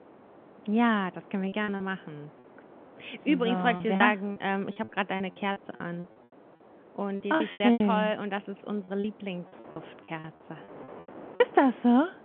ja das können wir gerne machen übrigens so, wollte ich dir ja? sagen ähm, ich habe gerade deine Kerze an und die oh, ist sehr toll und das ist unsere Lieblingsduftkerze ist das so